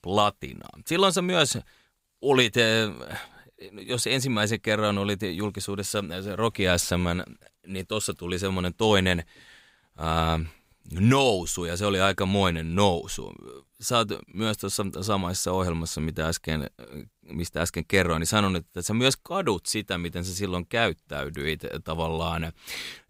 Silloin sä myös olit, jos ensimmäisen kerran olit julkisuudessa Rokia SM, niin tossa tuli semmoinen toinen. Ää, nousu ja se oli aika nousu. Sä myös tuossa samassa ohjelmassa, mitä äsken, mistä äsken kerroin, niin sanon, että sä myös kadut sitä, miten se silloin käyttäydyit tavallaan.